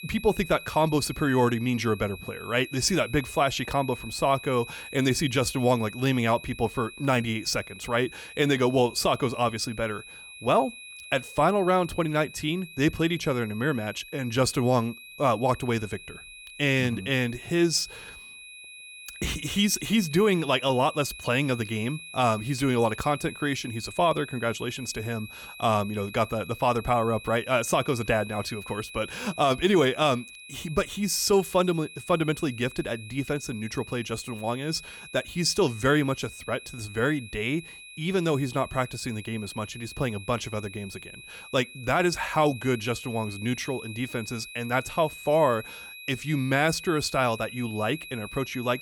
people think that combo superiority means you're a better player right they see that big flashy combo from sako and they see justin wong like laming out people for 98 seconds right and they go well sako's obviously better well at final round twenty nineteen, they played each other in a mirror match, and Justin Wong uh, walked away the victor, and mm-hmm. and his. He's he's doing like a lot less playing of the game. Um, he's doing a lot of content creation. He's a father. Congratulations to him. Um, you know, got the, the father power up right. Uh, Sako's a dad now too, of course. But um, anyway, um, he, but he's so fundamentally fundamentally gifted at defense and neutral play. Justin Wong is that he's still very much a threat to this very day, even though he's not practicing the game as much and he's playing a bunch of other games again. Like that is how good Justin Wong's neutral and defense is, and that's how far. If you master a style that you like and approach you